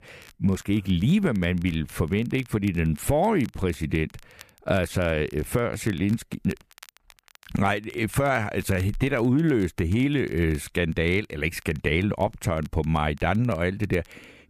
måske ikke lige, hvad man ville forvente, ikke? fordi den forrige præsident, altså før Zelensky... Nej, før, altså, det der udløste hele skandal, eller ikke skandalen, optøjen på Majdanen og alt det der,